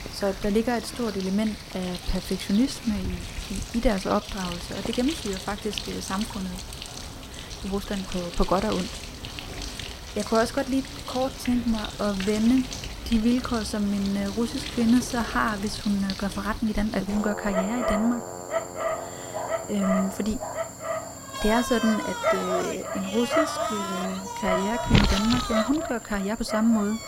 Så der ligger et stort element af perfektionisme i, i, i deres opdragelse. Og det gennemsyrer faktisk øh, samfundet i Rusland på, på godt og ondt. Jeg kunne også godt lige kort tænke mig at vende de vilkår som en øh, russisk kvinde så har hvis hun øh, gør forretning i Dan- øh, hvis hun gør karriere i Danmark, øhm, fordi det er sådan at øh, en russisk øh, karrierekvinde i Danmark, jamen, hun gør karriere på samme måde,